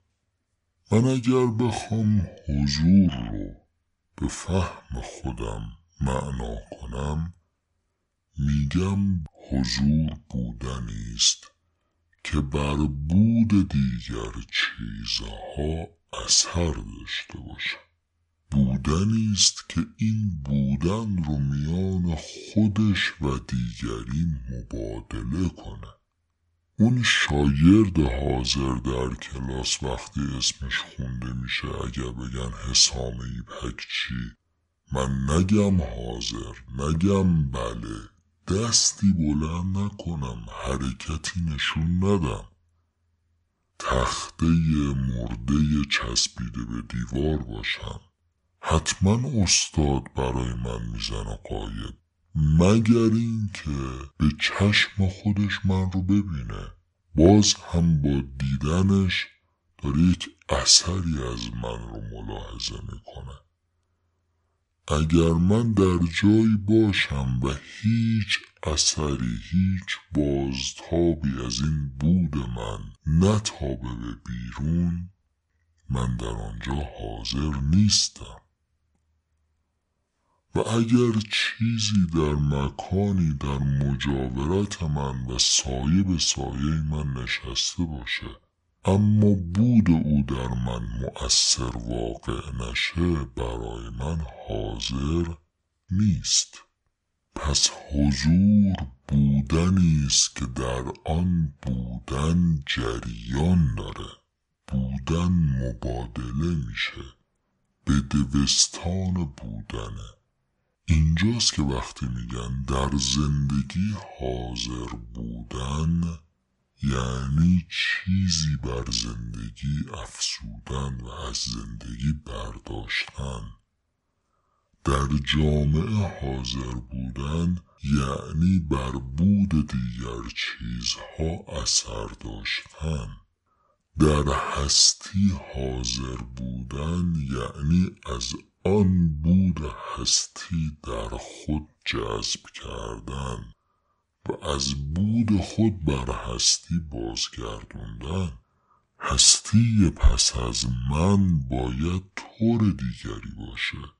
من اگر بخوام حضور رو به فهم خودم معنا کنم میگم حضور است که بر بود دیگر چیزها ها اثر داشته باشه. بودن است که این بودن رو میان خودش و دیگری مبادله کنه. اون شاگرد حاضر در کلاس وقتی اسمش خونده میشه اگر بگن حسام ایپکچی من نگم حاضر نگم بله دستی بلند نکنم حرکتی نشون ندم تخته مرده چسبیده به دیوار باشم حتما استاد برای من میزنه قایب مگر اینکه به چشم خودش من رو ببینه باز هم با دیدنش داره یک اثری از من رو ملاحظه میکنه اگر من در جایی باشم و هیچ اثری هیچ بازتابی از این بود من نتابه به بیرون من در آنجا حاضر نیستم و اگر چیزی در مکانی در مجاورت من و سایه به سایه من نشسته باشه اما بود او در من مؤثر واقع نشه برای من حاضر نیست پس حضور بودنی است که در آن بودن جریان داره بودن مبادله میشه به دوستان بودنه اینجاست که وقتی میگن در زندگی حاضر بودن یعنی چیزی بر زندگی افزودن و از زندگی برداشتن در جامعه حاضر بودن یعنی بر بود دیگر چیزها اثر داشتن در هستی حاضر بودن یعنی از آن بود هستی در خود جذب کردن و از بود خود بر هستی بازگردوندن هستی پس از من باید طور دیگری باشه